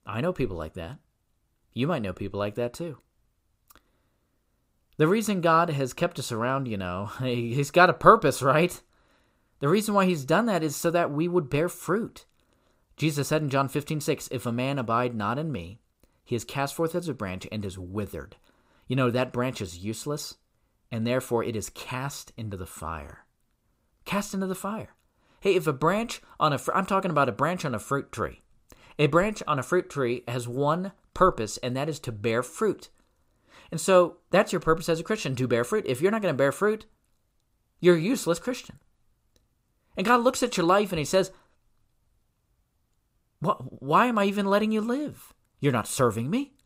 i know people like that. you might know people like that, too. the reason god has kept us around, you know, he, he's got a purpose, right? the reason why he's done that is so that we would bear fruit jesus said in john 15:6 if a man abide not in me he is cast forth as a branch and is withered you know that branch is useless and therefore it is cast into the fire cast into the fire hey if a branch on a fr- i'm talking about a branch on a fruit tree a branch on a fruit tree has one purpose and that is to bear fruit and so that's your purpose as a christian to bear fruit if you're not going to bear fruit you're a useless christian and God looks at your life and He says, what, Why am I even letting you live? You're not serving me.